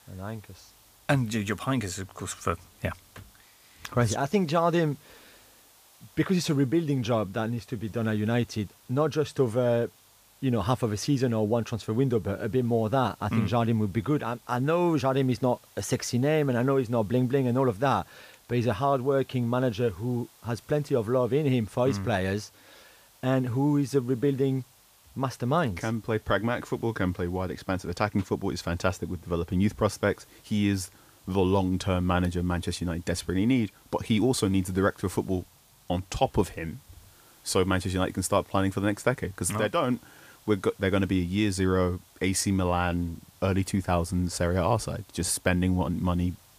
and Hankus. And uh, your Hankus, of course, for. Yeah. Crazy. I think Jardim, because it's a rebuilding job that needs to be done at United, not just over you know, half of a season or one transfer window, but a bit more of that. I think mm. Jardim would be good. I, I know Jardim is not a sexy name and I know he's not bling bling and all of that, but he's a hard working manager who has plenty of love in him for his mm. players and who is a rebuilding mastermind. Can play pragmatic football, can play wide expansive attacking football, he's fantastic with developing youth prospects. He is the long term manager Manchester United desperately need, but he also needs a director of football on top of him so Manchester United can start planning for the next decade. Because if no. they don't we're go- they're going to be a year zero AC Milan, early two thousand Serie A side, just spending money